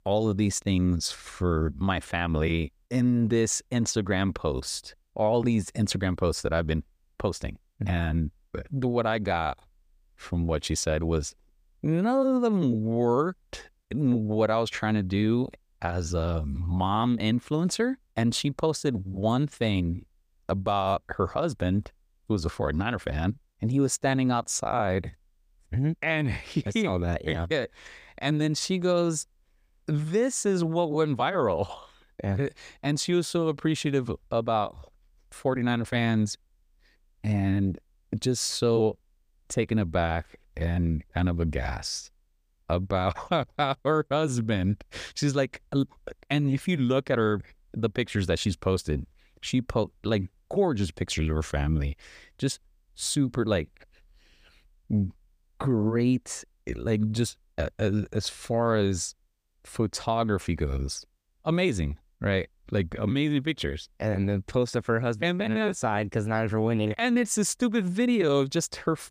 all of these things for my family in this Instagram post. All these Instagram posts that I've been posting. And what I got from what she said was none of them worked in what I was trying to do as a mom influencer. And she posted one thing about her husband, who was a Fort Niner fan, and he was standing outside and he all that yeah and then she goes this is what went viral yeah. and she was so appreciative about 49er fans and just so taken aback and kind of aghast about her husband she's like and if you look at her the pictures that she's posted she put po- like gorgeous pictures of her family just super like great it, like just uh, as, as far as photography goes amazing right like amazing pictures and then the post of her husband and, and then uh, side because nine winning and it's a stupid video of just her f-